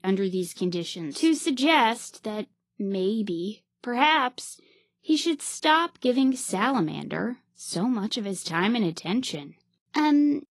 under these conditions. To suggest that maybe, perhaps, he should stop giving Salamander so much of his time and attention. Um,